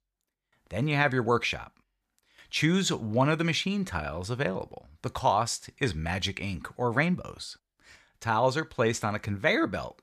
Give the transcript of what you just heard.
Then you have your workshop. Choose one of the machine tiles available. The cost is magic ink or rainbows. Tiles are placed on a conveyor belt,